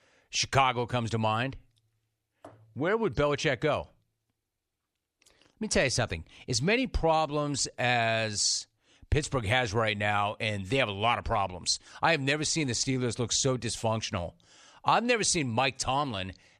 Chicago comes to mind. Where would Belichick go? Let me tell you something. As many problems as Pittsburgh has right now, and they have a lot of problems, I have never seen the Steelers look so dysfunctional. I've never seen Mike Tomlin